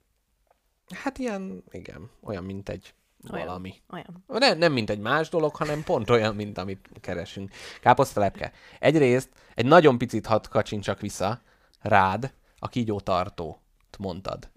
Hát ilyen, igen, olyan, mint egy olyan, valami. Nem, nem mint egy más dolog, hanem pont olyan, mint amit keresünk. Egy Egyrészt egy nagyon picit hat kacsincsak vissza rád a kígyótartó mondtad.